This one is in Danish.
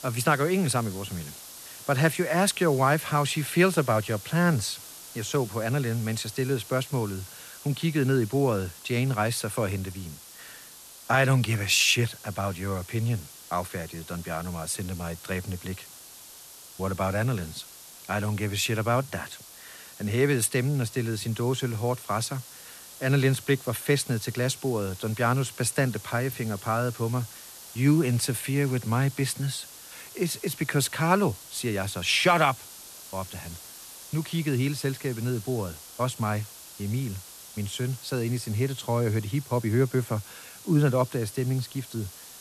Og vi snakker jo ingen sammen i vores familie. But have you asked your wife how she feels about your plans? Jeg så på Annalyn, mens jeg stillede spørgsmålet. Hun kiggede ned i bordet. Jane rejste sig for at hente vin. I don't give a shit about your opinion, affærdigede Don Bjarne mig og sendte mig et dræbende blik. What about Annalyn's? I don't give a shit about that. Han hævede stemmen og stillede sin dåsøl hårdt fra sig. Annalyn's blik var festnet til glasbordet. Don Bjarne's bestandte pegefinger pegede på mig. You interfere with my business? It's, it's because Carlo, siger jeg så. Shut up, råbte han. Nu kiggede hele selskabet ned i bordet. Også mig, Emil, min søn, sad inde i sin hættetrøje og hørte hiphop hop i hørebøffer, uden at opdage stemningsskiftet.